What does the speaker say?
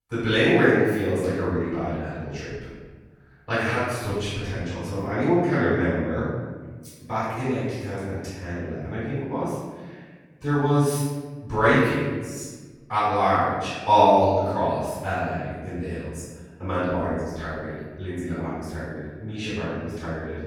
The bling ring feels like a really bad edible trip. Like it had such potential. So if anyone can remember, back in like 2010, 11, I think it was, there was break-ins at large all across LA in the hills. Amanda Bynes was targeted. Lindsay Lohan was targeted. Misha Barton was targeted.